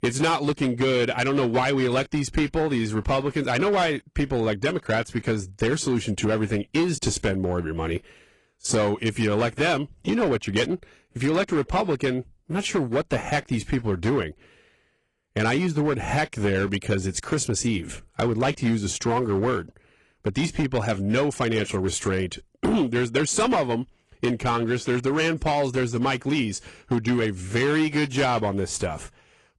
it's not looking good. I don't know why we elect these people, these Republicans. I know why people elect Democrats because their solution to everything is to spend more of your money. So if you elect them, you know what you're getting. If you elect a Republican, I'm not sure what the heck these people are doing. And I use the word heck there because it's Christmas Eve. I would like to use a stronger word, but these people have no financial restraint. there's there's some of them in Congress. There's the Rand Pauls. There's the Mike Lees who do a very good job on this stuff.